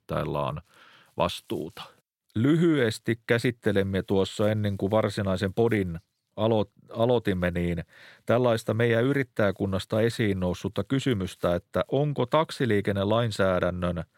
on vastuuta. Lyhyesti käsittelemme tuossa ennen kuin varsinaisen podin aloitimme, niin tällaista meidän yrittäjäkunnasta esiin noussutta kysymystä, että onko taksiliikenne lainsäädännön